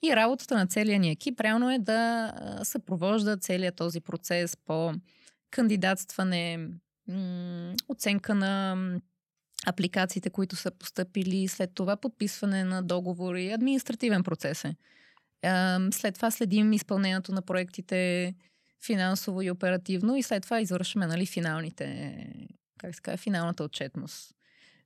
И работата на целия екип реално е да съпровожда целия този процес по кандидатстване, м- оценка на апликациите, които са поступили, след това подписване на договори и административен процес. След това следим изпълнението на проектите финансово и оперативно и след това извършваме нали, финалните, как се финалната отчетност.